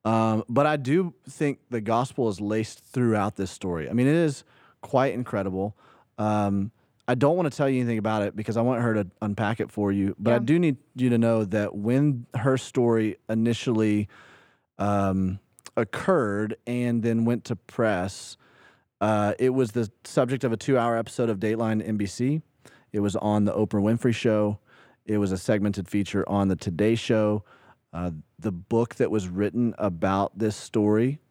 Um, but I do think the gospel is laced throughout this story. I mean, it is quite incredible. Um, I don't want to tell you anything about it because I want her to unpack it for you. But yeah. I do need you to know that when her story initially um, occurred and then went to press, uh, it was the subject of a two-hour episode of Dateline NBC. It was on the Oprah Winfrey Show. It was a segmented feature on the Today Show. Uh, the book that was written about this story,